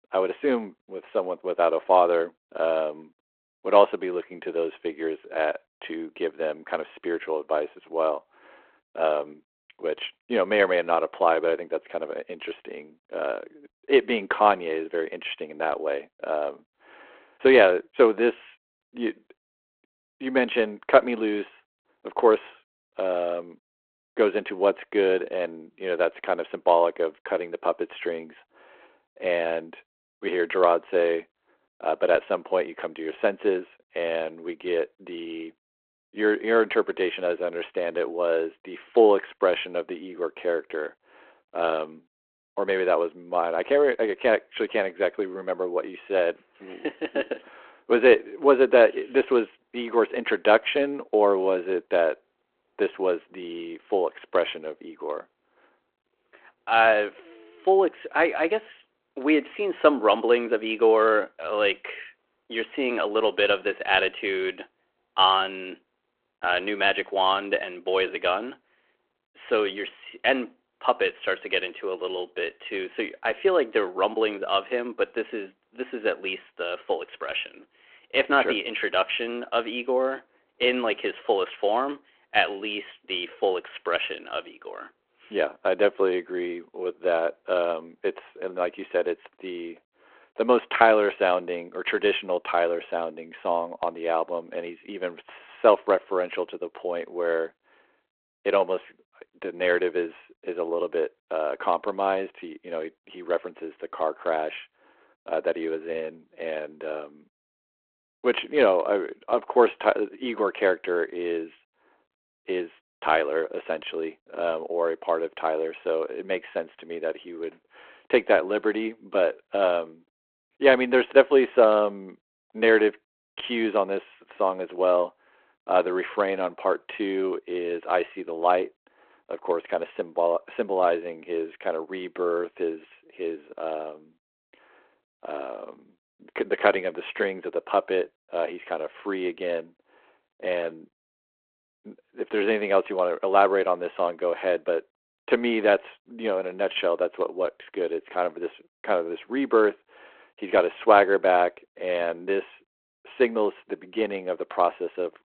I would assume with someone without a father um, would also be looking to those figures at. To give them kind of spiritual advice as well, um, which you know may or may not apply, but I think that's kind of an interesting. Uh, it being Kanye is very interesting in that way. Um, so yeah, so this you you mentioned "Cut Me Loose," of course um, goes into what's good, and you know that's kind of symbolic of cutting the puppet strings. And we hear Gerard say, uh, "But at some point you come to your senses," and we get the. Your, your interpretation, as I understand it, was the full expression of the Igor character, um, or maybe that was mine. I can't, re- I can't actually can't exactly remember what you said. was it was it that this was Igor's introduction, or was it that this was the full expression of Igor? Uh, full ex- I I guess we had seen some rumblings of Igor. Like you're seeing a little bit of this attitude on. Uh, new magic wand and boy is a gun. So your and puppet starts to get into a little bit too. So I feel like they're rumblings of him, but this is this is at least the full expression. if not sure. the introduction of Igor in like his fullest form, at least the full expression of Igor, yeah, I definitely agree with that. Um, it's and like you said, it's the the most tyler sounding or traditional tyler sounding song on the album and he's even self-referential to the point where it almost the narrative is is a little bit uh, compromised he you know he, he references the car crash uh, that he was in and um which you know I, of course tyler, igor character is is tyler essentially um or a part of tyler so it makes sense to me that he would take that liberty but um yeah, i mean, there's definitely some narrative cues on this song as well. Uh, the refrain on part two is i see the light, of course, kind of symbol- symbolizing his kind of rebirth, his, his um, um c- the cutting of the strings of the puppet, uh, he's kind of free again. and if there's anything else you want to elaborate on this song, go ahead, but to me, that's, you know, in a nutshell, that's what works good. it's kind of this kind of this rebirth. He's got his swagger back and this signals the beginning of the process of